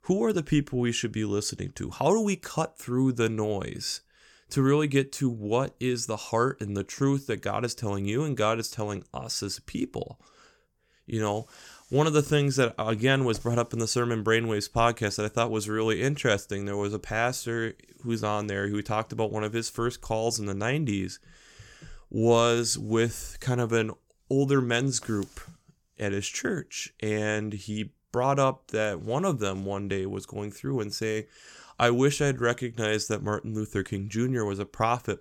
Who are the people we should be listening to? How do we cut through the noise? To really get to what is the heart and the truth that God is telling you and God is telling us as people. You know, one of the things that, again, was brought up in the Sermon Brainwaves podcast that I thought was really interesting there was a pastor who's on there who talked about one of his first calls in the 90s, was with kind of an older men's group at his church. And he brought up that one of them one day was going through and saying, I wish I'd recognized that Martin Luther King Jr was a prophet